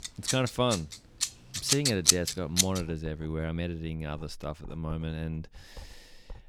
It's kind of fun. I'm sitting at a desk, got monitors everywhere. I'm editing other stuff at the moment, and